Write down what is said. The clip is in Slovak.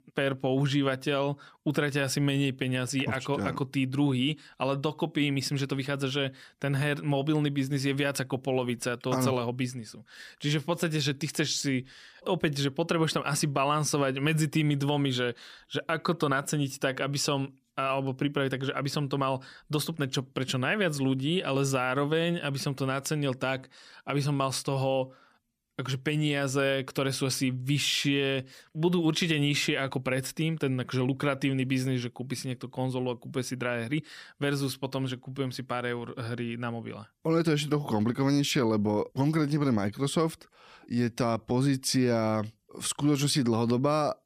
per používateľ utratia asi menej peňazí ako, ako tí druhí, ale dokopy myslím, že to vychádza, že ten her, mobilný biznis je viac ako polovica toho aj. celého biznisu. Čiže v podstate, že ty chceš si, opäť, že potrebuješ tam asi balansovať medzi tými dvomi, že, že ako to naceniť tak, aby som alebo pripraviť tak, že aby som to mal dostupné čo, prečo najviac ľudí, ale zároveň, aby som to nacenil tak, aby som mal z toho Takže peniaze, ktoré sú asi vyššie, budú určite nižšie ako predtým. Ten akože lukratívny biznis, že kúpi si niekto konzolu a kúpi si drahé hry, versus potom, že kupujem si pár eur hry na mobile. Ono je to ešte trochu komplikovanejšie, lebo konkrétne pre Microsoft je tá pozícia v skutočnosti dlhodobá,